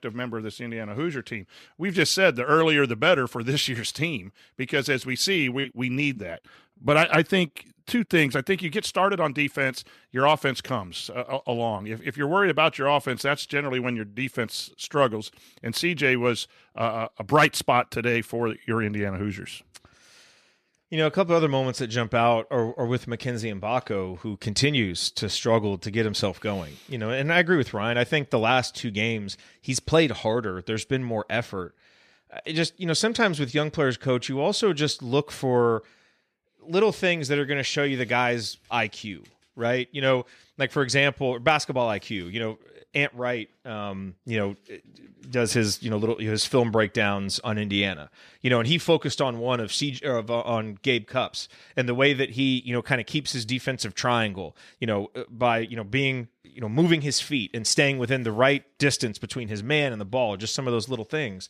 member of this Indiana Hoosier team. We've just said the earlier the better for this year's team because as we see, we, we need that. But I, I think two things i think you get started on defense your offense comes uh, along if, if you're worried about your offense that's generally when your defense struggles and cj was uh, a bright spot today for your indiana hoosiers you know a couple other moments that jump out or with mckenzie and Baco, who continues to struggle to get himself going you know and i agree with ryan i think the last two games he's played harder there's been more effort it just you know sometimes with young players coach you also just look for little things that are going to show you the guy's IQ, right? You know, like for example, basketball IQ, you know, Ant Wright um, you know, does his, you know, little his film breakdowns on Indiana. You know, and he focused on one of C- of on Gabe Cups and the way that he, you know, kind of keeps his defensive triangle, you know, by, you know, being, you know, moving his feet and staying within the right distance between his man and the ball, just some of those little things.